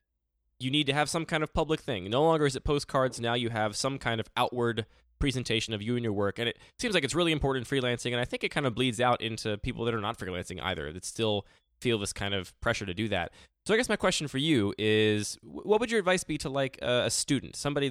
you need to have some kind of public thing. No longer is it postcards. Now you have some kind of outward presentation of you and your work. And it seems like it's really important in freelancing. And I think it kind of bleeds out into people that are not freelancing either that still feel this kind of pressure to do that. So I guess my question for you is what would your advice be to like a student, somebody